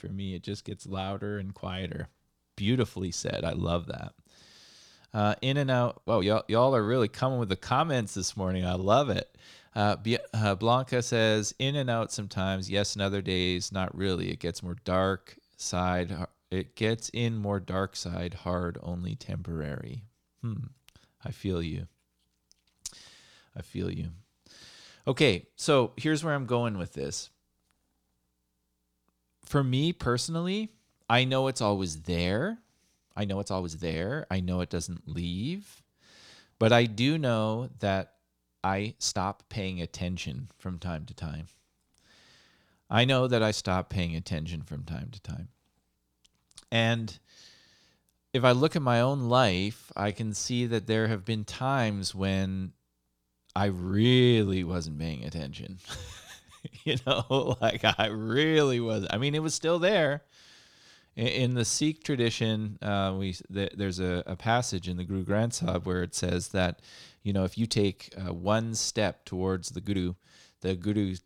me. It just gets louder and quieter. Beautifully said. I love that. Uh, in and out. Whoa, y'all Y'all are really coming with the comments this morning. I love it. Uh, B- uh, Blanca says, In and out sometimes. Yes, in other days, not really. It gets more dark side. It gets in more dark side, hard, only temporary. Hmm. I feel you. I feel you. Okay, so here's where I'm going with this. For me personally, I know it's always there i know it's always there i know it doesn't leave but i do know that i stop paying attention from time to time i know that i stop paying attention from time to time and if i look at my own life i can see that there have been times when i really wasn't paying attention you know like i really was i mean it was still there in the Sikh tradition, uh, we the, there's a, a passage in the Guru Granth Sahib where it says that, you know, if you take uh, one step towards the Guru, the Guru